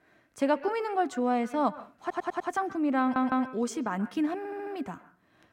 제가 꾸미는 걸 좋아해서 화장품이랑 옷이 많긴 합니다.